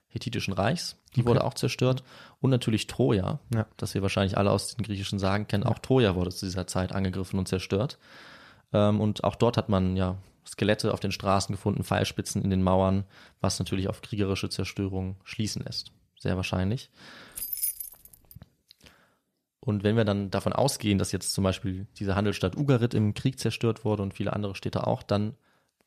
Hethitischen äh, Reichs, die okay. wurde auch zerstört. Und natürlich Troja, ja. das wir wahrscheinlich alle aus den griechischen Sagen kennen. Ja. Auch Troja wurde zu dieser Zeit angegriffen und zerstört. Ähm, und auch dort hat man ja Skelette auf den Straßen gefunden, Pfeilspitzen in den Mauern, was natürlich auf kriegerische Zerstörung schließen lässt. Sehr wahrscheinlich. Und wenn wir dann davon ausgehen, dass jetzt zum Beispiel diese Handelsstadt Ugarit im Krieg zerstört wurde und viele andere Städte auch, dann